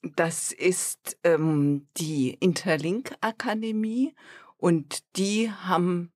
Das ist ähm, die Interlink-Akademie und die haben